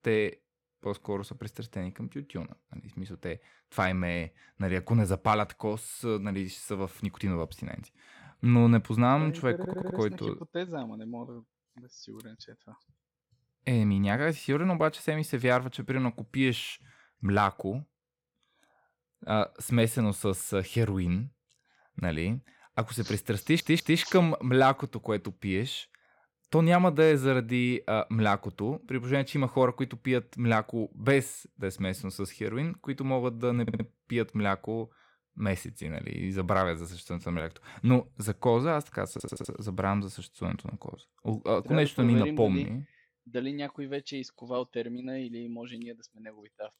те по-скоро са пристрастени към тютюна. Нали, те, това име е, нали, ако не запалят кос, нали, ще са в никотинова абстиненция. Но не познавам е човек, който... Това е не мога да си сигурен, че е това. Еми, някак си сигурен, обаче се ми се вярва, че примерно ако пиеш мляко, смесено с хероин, нали, ако се пристрастиш към млякото, което пиеш, то няма да е заради а, млякото. Припожението, че има хора, които пият мляко без да е смесено с хероин, които могат да не пият мляко месеци, нали? И забравят за съществуването на млякото. Но за коза, аз така забравям за съществуването на коза. Ако да нещо ми напомни. Дали, дали някой вече е изковал термина или може ние да сме неговите